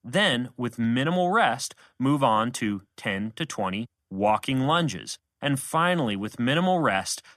Then, with minimal rest, move on to 10 to 20 walking lunges. And finally, with minimal rest,